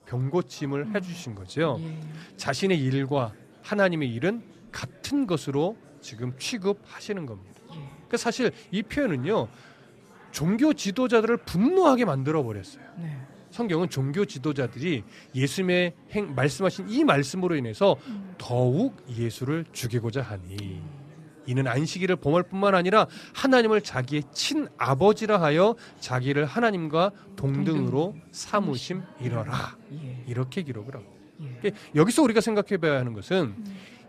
병고침을 음. 해주신 거죠. 예. 자신의 일과 하나님의 일은 같은 것으로 지금 취급하시는 겁니다. 예. 그러니까 사실 이 표현은요 종교 지도자들을 분노하게 만들어 버렸어요. 네. 성경은 종교 지도자들이 예수의 님 말씀하신 이 말씀으로 인해서 음. 더욱 예수를 죽이고자 하니 음. 이는 안식일을 범할 뿐만 아니라 하나님을 자기의 친아버지라 하여 자기를 하나님과 동등으로 사무심 이러라 동등. 예. 이렇게 기록을 합니다. 예. 여기서 우리가 생각해봐야 하는 것은 음.